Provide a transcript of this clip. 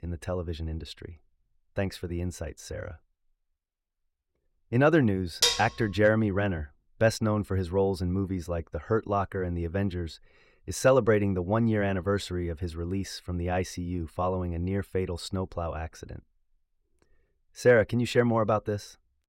in the television industry. Thanks for the insight, Sarah. In other news, actor Jeremy Renner, best known for his roles in movies like The Hurt Locker and The Avengers, is celebrating the one year anniversary of his release from the ICU following a near fatal snowplow accident. Sarah, can you share more about this?